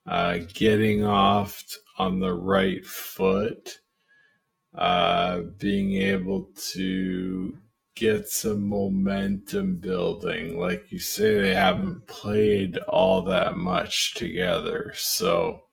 uh, getting off on the right foot, uh, being able to get some momentum building. Like you say, they haven't played all that much together. So